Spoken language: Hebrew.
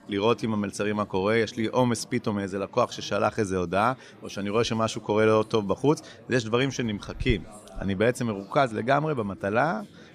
לראות עם המלצרים מה קורה, יש לי עומס פתאום איזה לקוח ששלח איזה הודעה, או שאני רואה שמשהו קורה לא טוב בחוץ, אז יש דברים שנמחקים. אני בעצם מרוכז לגמרי במטלה